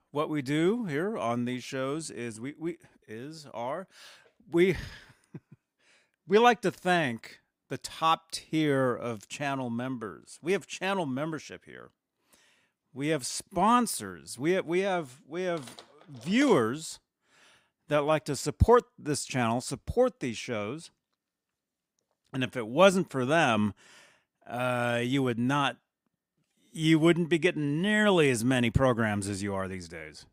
What we do here on these shows is we we is our we we like to thank the top tier of channel members we have channel membership here we have sponsors we have, we have, we have viewers that like to support this channel support these shows and if it wasn't for them uh, you would not you wouldn't be getting nearly as many programs as you are these days